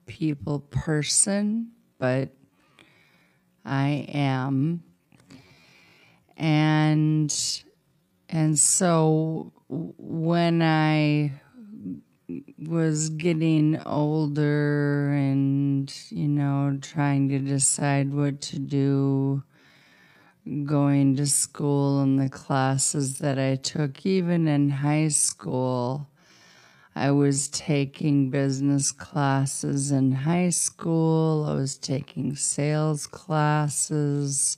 people person, but I am. And, and so when I was getting older and you know trying to decide what to do, going to school and the classes that I took, even in high school, I was taking business classes in high school. I was taking sales classes.